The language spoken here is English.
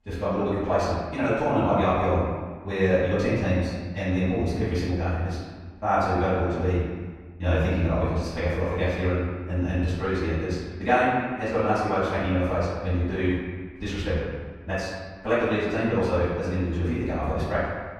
just got a little bit complacent. You know, in a tournament like the IPL where you've got ten teams and the importance of every single game is. Far too valuable to be you know thinking that oh we can just take our foot off the gas here and and and just cruise here because the game has got a nasty way of smacking you in the face when you do disrespect it, that's collectively as a team but also as an individual, if you think oh i've got this cracked,